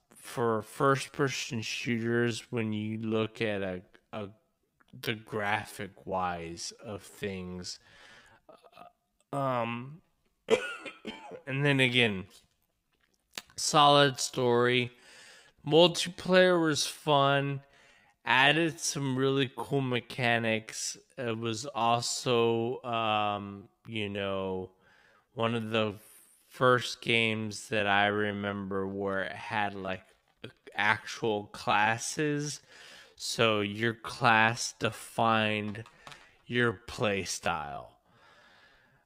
for first-person shooters when you look at a, a the graphic wise of things um and then again solid story multiplayer was fun added some really cool mechanics it was also um you know one of the first games that I remember where it had like actual classes. So your class defined your playstyle.